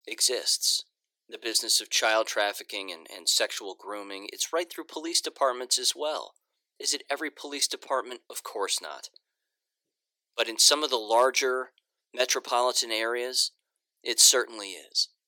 exists. The business of child trafficking and, and sexual grooming, it's right through police departments as well. Is it every police department? Of course not. But in some of the larger Metropolitan areas, it certainly is.